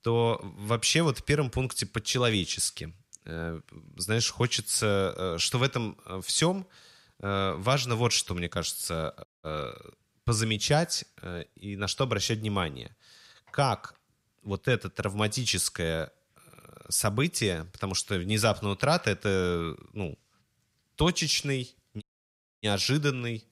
то вообще, вот в первом пункте по-человечески знаешь, хочется, что в этом всем важно вот что, мне кажется, позамечать и на что обращать внимание, как вот это травматическое событие, потому что внезапная утрата это ну, точечный неожиданный